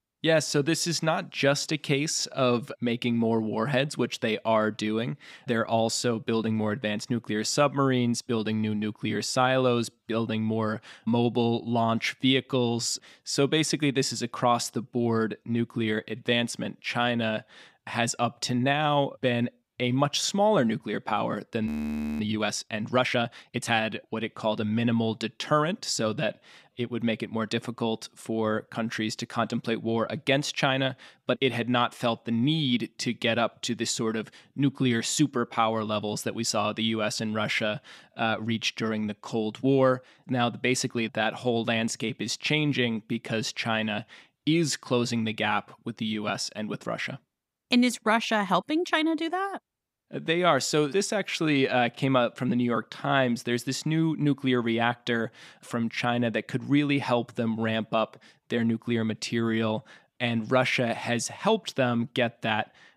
yes yeah, so this is not just a case of making more warheads which they are doing they're also building more advanced nuclear submarines building new nuclear silos building more mobile launch vehicles so basically this is across the board nuclear advancement china has up to now been a much smaller nuclear power than the US and Russia. It's had what it called a minimal deterrent so that it would make it more difficult for countries to contemplate war against China, but it had not felt the need to get up to this sort of nuclear superpower levels that we saw the US and Russia uh, reach during the Cold War. Now, basically, that whole landscape is changing because China is closing the gap with the US and with Russia. And is Russia helping China do that? They are. So this actually uh, came up from the New York Times. There's this new nuclear reactor from China that could really help them ramp up their nuclear material and Russia has helped them get that